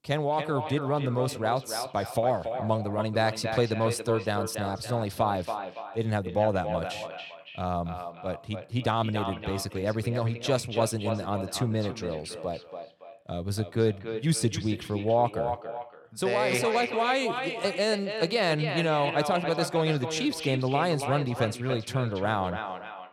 Ken Walker did run the most routes by far among the running backs. He played the most third down snaps. It was only five. They didn't have the ball that much, um, but he he dominated basically everything. Oh, no, he just wasn't in the, on the two minute drills, but. Uh, it was a good usage week for Walker. So they, why so like why and again, you know, I talked about this going into the Chiefs game, the Lions' run defense really turned around